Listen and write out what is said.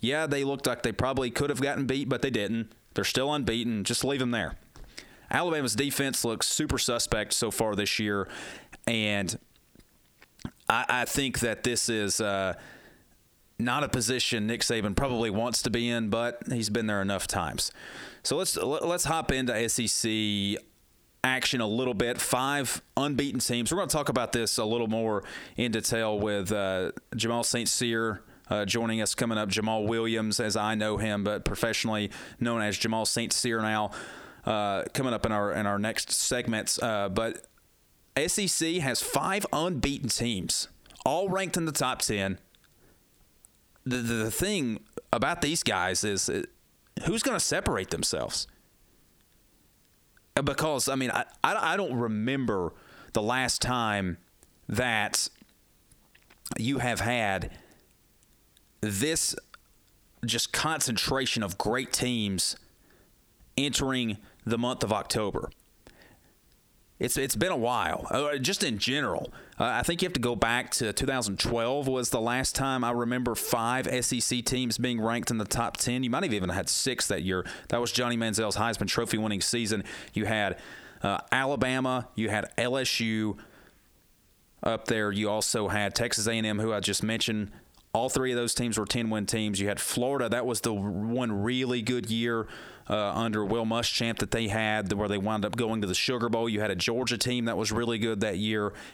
Yeah, they looked like they probably could have gotten beat, but they didn't. They're still unbeaten. Just leave them there. Alabama's defense looks super suspect so far this year, and I, I think that this is uh, not a position Nick Saban probably wants to be in, but he's been there enough times. So let's let's hop into SEC action a little bit. Five unbeaten teams. We're going to talk about this a little more in detail with uh, Jamal St. Cyr. Uh, joining us coming up, Jamal Williams, as I know him, but professionally known as Jamal St. Cyr. Now uh, coming up in our in our next segments. Uh, but SEC has five unbeaten teams, all ranked in the top ten. The the, the thing about these guys is, who's going to separate themselves? Because I mean, I, I I don't remember the last time that you have had this just concentration of great teams entering the month of october it's, it's been a while uh, just in general uh, i think you have to go back to 2012 was the last time i remember five sec teams being ranked in the top 10 you might have even had six that year that was johnny manziel's heisman trophy winning season you had uh, alabama you had lsu up there you also had texas a&m who i just mentioned all three of those teams were 10-win teams. You had Florida, that was the one really good year uh, under Will Muschamp that they had, where they wound up going to the Sugar Bowl. You had a Georgia team that was really good that year,